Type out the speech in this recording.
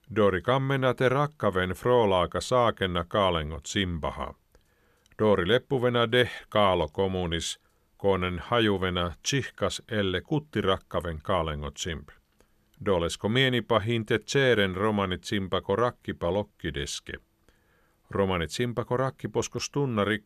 Dori kammena rakkaven frolaaka saakenna kaalengo tsimpaha. Dori leppuvena de kaalo komunis, Koonen hajuvena tsihkas elle kutti rakkaven Dolesko mienipa hinte ceren romani simpako rakkipa lokkideske. Romani rakkiposkus